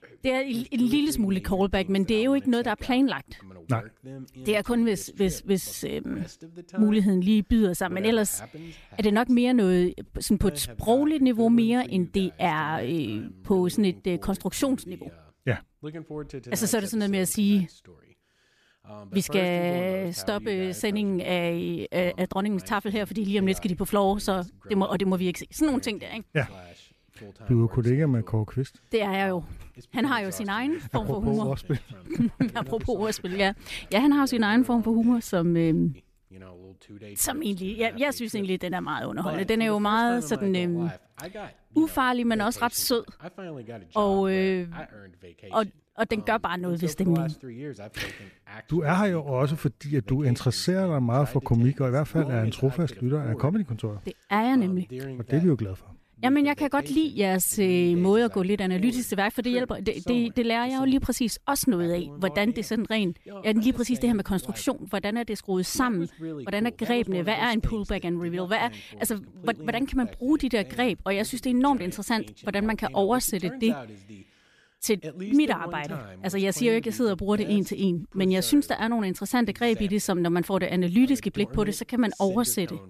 Det er en lille smule callback, men det er jo ikke noget, der er planlagt. Nej. Det er kun, hvis... hvis, hvis øh, muligheden lige byder sig, men ellers er det nok mere noget, sådan på et sprogligt niveau mere, end det er øh, på sådan et øh, konstruktionsniveau. Ja. Altså, så er det sådan noget med at sige, vi skal stoppe sendingen af, af, af dronningens tafel her, fordi lige om lidt skal de på floor, så det må, og det må vi ikke se. Sådan nogle ting der, ikke? Ja. Du er jo kollega med Kåre Kvist. Det er jeg jo. Han har jo sin egen form jeg prøver for humor. Jeg ordspil. Apropos ordspil, ja. Ja, han har jo sin egen form for humor, som... Øh, som egentlig, jeg, jeg synes egentlig, at den er meget underholdende. Den er jo meget sådan, øh, ufarlig, men også ret sød. Og, øh, og, og, den gør bare noget ved stemningen. Du er her jo også, fordi at du interesserer dig meget for komik, og i hvert fald er en trofast lytter af comedy Det er jeg nemlig. Og det er vi jo glade for. Jamen, jeg kan godt lide jeres øh, måde at gå lidt analytisk til værk, for det hjælper. Det, det, det, lærer jeg jo lige præcis også noget af, hvordan det sådan rent... Ja, lige præcis det her med konstruktion, hvordan er det skruet sammen? hvordan er grebene, hvad er en pullback and reveal, hvad er, altså, hvordan kan man bruge de der greb, og jeg synes, det er enormt interessant, hvordan man kan oversætte det til mit arbejde. Altså, jeg siger jo ikke, at jeg sidder og bruger det en til en, men jeg synes, der er nogle interessante greb i det, som når man får det analytiske blik på det, så kan man oversætte